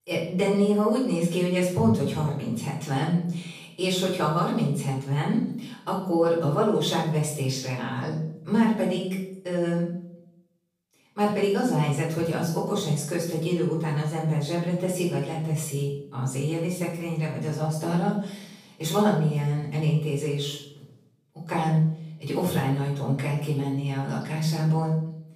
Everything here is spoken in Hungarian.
De néha úgy néz ki, hogy ez pont, hogy 30-70, és hogyha 30-70, akkor a valóság áll. Már pedig, ö, már pedig az a helyzet, hogy az okos eszközt egy idő után az ember zsebre teszi, vagy leteszi az éjjeli szekrényre, vagy az asztalra, és valamilyen elintézés okán egy offline ajtón kell kimennie a lakásából,